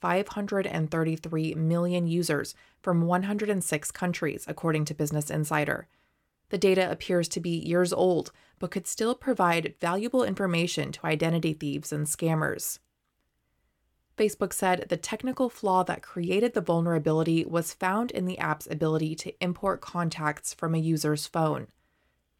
million users from 106 countries, according to Business Insider. The data appears to be years old, but could still provide valuable information to identity thieves and scammers. Facebook said the technical flaw that created the vulnerability was found in the app's ability to import contacts from a user's phone.